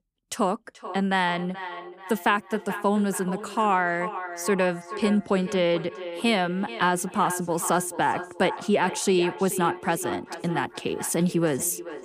took and then the fact that the phone was in the car sort of pinpointed him as a possible suspect but he actually was not present in that case and he was